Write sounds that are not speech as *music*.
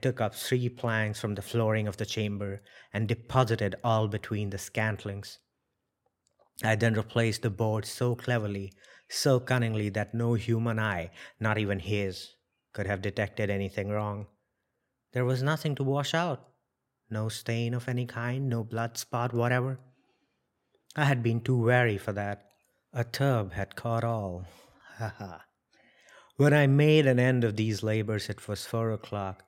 took up three planks from the flooring of the chamber and deposited all between the scantlings. I then replaced the boards so cleverly, so cunningly, that no human eye, not even his, could have detected anything wrong. There was nothing to wash out no stain of any kind, no blood spot whatever. I had been too wary for that. A tub had caught all. Ha *laughs* ha! When I made an end of these labours, it was four o'clock,